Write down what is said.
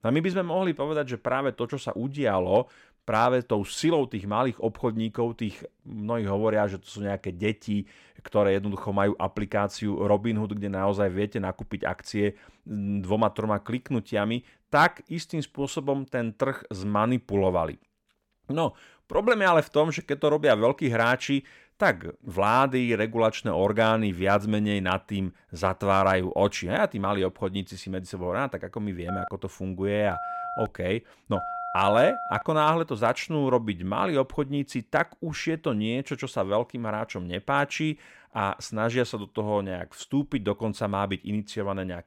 A my by sme mohli povedať, že práve to, čo sa udialo práve tou silou tých malých obchodníkov, tých mnohí hovoria, že to sú nejaké deti, ktoré jednoducho majú aplikáciu Robinhood, kde naozaj viete nakúpiť akcie dvoma, troma kliknutiami, tak istým spôsobom ten trh zmanipulovali. No, problém je ale v tom, že keď to robia veľkí hráči, tak vlády, regulačné orgány viac menej nad tým zatvárajú oči. A tí malí obchodníci si medzi sebou hovorí, tak ako my vieme, ako to funguje a OK. No, ale ako náhle to začnú robiť malí obchodníci, tak už je to niečo, čo sa veľkým hráčom nepáči a snažia sa do toho nejak vstúpiť, dokonca má byť iniciované